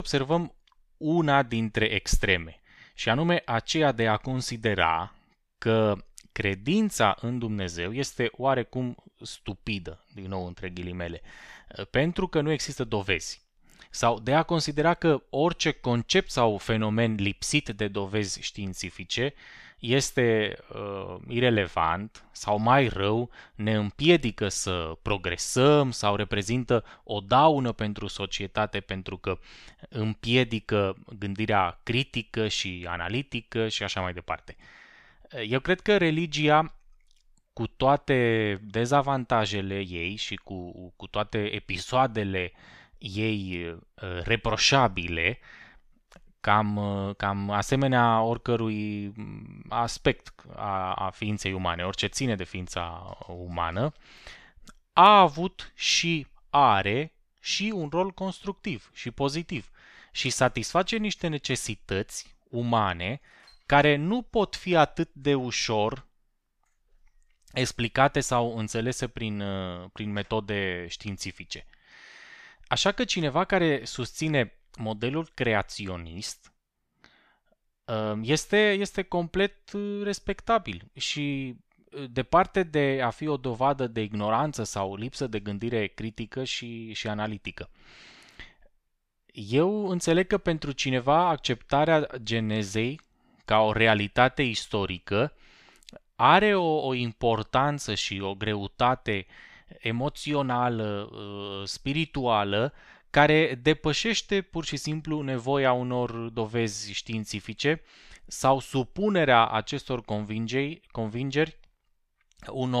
una dintre extreme, și anume aceea de a considera că credința în Dumnezeu este oarecum stupidă, din nou între ghilimele, pentru că nu există dovezi sau de a considera că orice concept sau fenomen lipsit de dovezi științifice este uh, irelevant sau mai rău, ne împiedică să progresăm sau reprezintă o daună pentru societate pentru că împiedică gândirea critică și analitică și așa mai departe. Eu cred că religia cu toate dezavantajele ei și cu, cu toate episoadele ei reproșabile, cam, cam asemenea oricărui aspect a, a ființei umane, orice ține de ființa umană, a avut și are și un rol constructiv și pozitiv și satisface niște necesități umane care nu pot fi atât de ușor explicate sau înțelese prin, prin metode științifice. Așa că cineva care susține modelul creaționist este, este complet respectabil și departe de a fi o dovadă de ignoranță sau lipsă de gândire critică și, și analitică. Eu înțeleg că pentru cineva acceptarea genezei ca o realitate istorică are o, o importanță și o greutate emoțională, spirituală, care depășește pur și simplu nevoia unor dovezi științifice sau supunerea acestor convingeri, convingeri